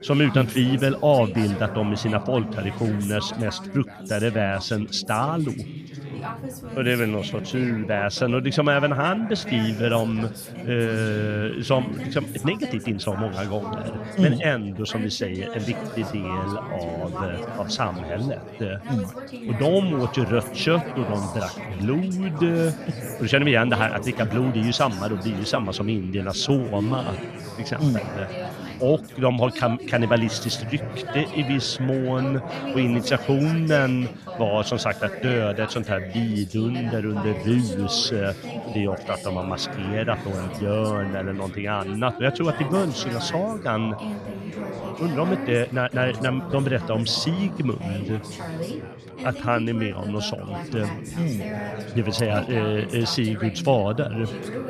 som utan tvivel avbildat dem i sina folktraditioners mest fruktade väsen, stalo. Och Det är väl någon sorts urväsen och liksom, även han beskriver dem eh, som liksom, ett negativt inslag många gånger. Mm. Men ändå som vi säger en viktig del av, av samhället. Mm. Och De åt ju rött kött och de drack blod. Och Då känner vi igen det här att dricka blod, det är ju samma, då blir ju samma som indiernas soma. Till exempel. Mm. Och de har kannibalistiskt rykte i viss mån. Och initiationen var som sagt att döda ett sånt här vidunder under rus. Det är ofta att de har maskerat då en björn eller någonting annat. Och jag tror att i sagan undrar om inte, när, när, när de berättar om Sigmund, att han är med om något sånt, mm. det vill säga eh, Sigurds fader. Mm.